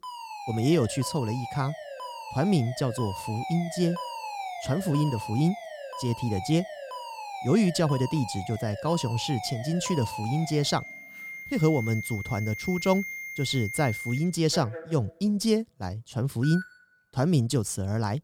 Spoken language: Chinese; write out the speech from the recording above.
，我们也有去凑了一咖。团名叫做福音街，传福音的福音，阶梯的阶。由于教会的地址就在高雄市前进区的福音街上，配合我们组团的初衷。就是在福音街上用音阶来传福音，团名就此而来